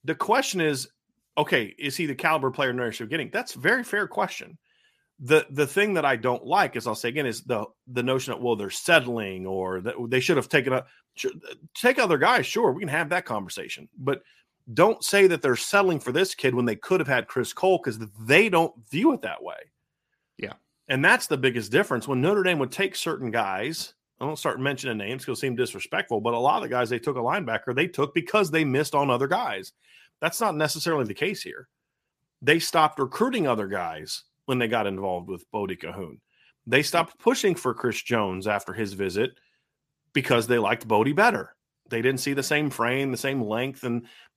The question is, okay, is he the caliber player in the are getting? That's a very fair question. the The thing that I don't like is I'll say again is the the notion that well they're settling or that they should have taken a should, take other guys. Sure, we can have that conversation, but don't say that they're settling for this kid when they could have had Chris Cole because they don't view it that way. And that's the biggest difference. When Notre Dame would take certain guys, I don't start mentioning names because it seem disrespectful. But a lot of the guys they took a linebacker, they took because they missed on other guys. That's not necessarily the case here. They stopped recruiting other guys when they got involved with Bodie Cahoon. They stopped pushing for Chris Jones after his visit because they liked Bodie better. They didn't see the same frame, the same length, and